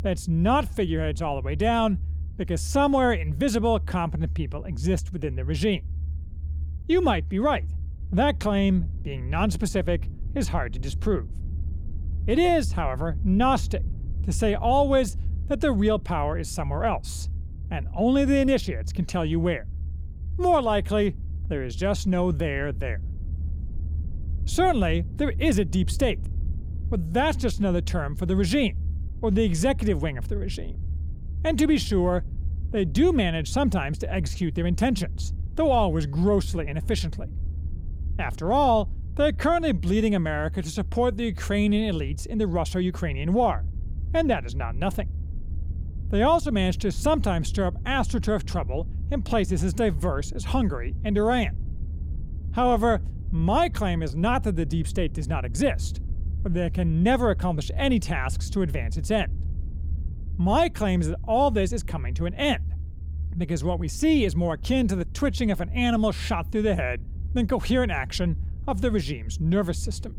that's not figureheads all the way down because somewhere invisible competent people exist within the regime. you might be right that claim being nonspecific is hard to disprove it is however gnostic to say always that the real power is somewhere else and only the initiates can tell you where more likely. There is just no there there. Certainly, there is a deep state, but that's just another term for the regime, or the executive wing of the regime. And to be sure, they do manage sometimes to execute their intentions, though always grossly inefficiently. After all, they are currently bleeding America to support the Ukrainian elites in the Russo Ukrainian war, and that is not nothing. They also manage to sometimes stir up astroturf trouble. In places as diverse as Hungary and Iran. However, my claim is not that the deep state does not exist, or that it can never accomplish any tasks to advance its end. My claim is that all this is coming to an end, because what we see is more akin to the twitching of an animal shot through the head than coherent action of the regime's nervous system.